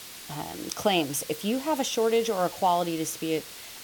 Um, claims. If you have a shortage or a quality dispute